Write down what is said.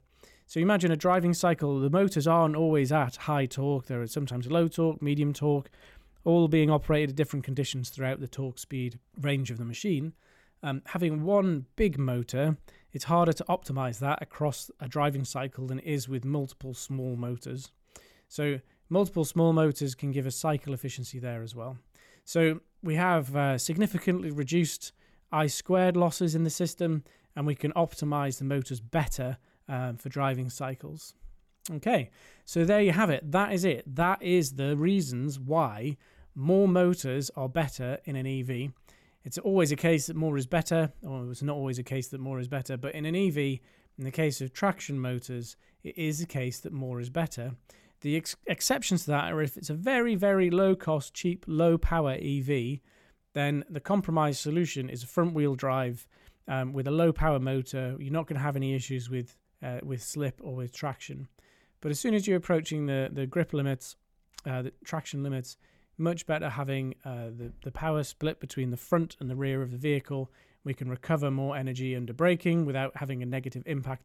So imagine a driving cycle, the motors aren't always at high torque, they're at sometimes low torque, medium torque. All being operated at different conditions throughout the torque speed range of the machine. Um, having one big motor, it's harder to optimize that across a driving cycle than it is with multiple small motors. So, multiple small motors can give us cycle efficiency there as well. So, we have uh, significantly reduced I squared losses in the system, and we can optimize the motors better uh, for driving cycles. Okay, so there you have it. That is it. That is the reasons why more motors are better in an EV. It's always a case that more is better, or it's not always a case that more is better. But in an EV, in the case of traction motors, it is a case that more is better. The ex- exceptions to that are if it's a very, very low-cost, cheap, low-power EV, then the compromised solution is a front-wheel drive um, with a low-power motor. You're not going to have any issues with uh, with slip or with traction. But as soon as you're approaching the, the grip limits, uh, the traction limits, much better having uh, the, the power split between the front and the rear of the vehicle. We can recover more energy under braking without having a negative